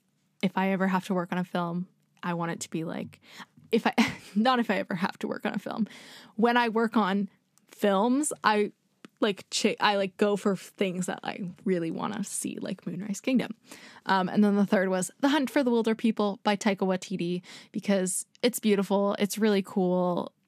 if I ever have to work on a film, I want it to be like, If I, not if I ever have to work on a film, when I work on films, I like i like go for things that i really want to see like moonrise kingdom um and then the third was the hunt for the wilder people by taika waititi because it's beautiful it's really cool